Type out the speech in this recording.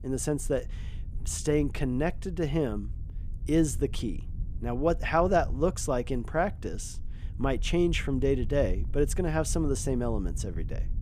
in the sense that staying connected to him is the key now what how that looks like in practice might change from day to day but it's going to have some of the same elements every day